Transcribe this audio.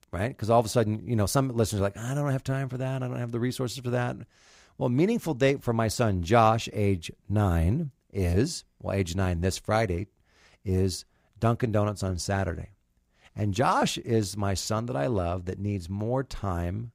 right? because all of a sudden, you know, some listeners are like, i don't have time for that. i don't have the resources for that. well, meaningful date for my son, josh, age nine, is, well, age nine this friday, is dunkin' donuts on saturday. And Josh is my son that I love that needs more time